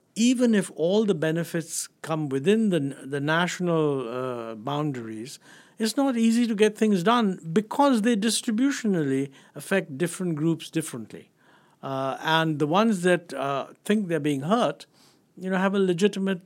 even if all the benefits come within the, the national uh, boundaries, it's not easy to get things done because they distributionally affect different groups differently. Uh, and the ones that uh, think they're being hurt, you know, have a legitimate